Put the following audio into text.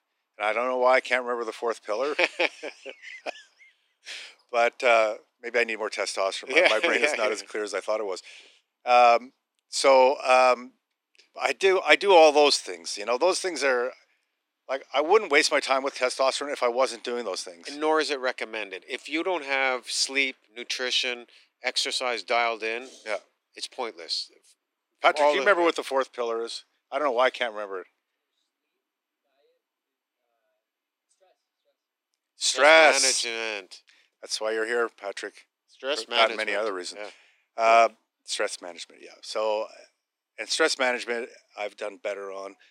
and I don't know why I can't remember the fourth pillar. but uh, maybe I need more testosterone. Yeah. My, my brain is yeah, not yeah. as clear as I thought it was. Um, so um, I do I do all those things. You know, those things are like I wouldn't waste my time with testosterone if I wasn't doing those things. And nor is it recommended if you don't have sleep, nutrition exercise dialed in yeah it's pointless From patrick do you remember it, what the fourth pillar is i don't know why i can't remember it stress. Stress. stress management that's why you're here patrick stress management many other reasons yeah. uh, stress management yeah so and stress management i've done better on